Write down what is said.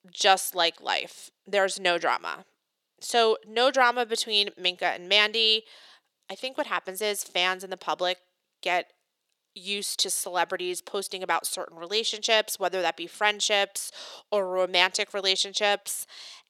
just like life. There's no drama. So, no drama between Minka and Mandy. I think what happens is fans in the public get used to celebrities posting about certain relationships, whether that be friendships or romantic relationships.